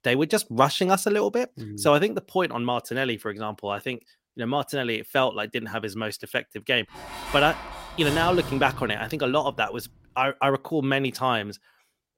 They were just rushing us a little bit mm. so I think the point on martinelli for example I think you know martinelli it felt like didn't have his most effective game but I you know now looking back on it I think a lot of that was I, I recall many times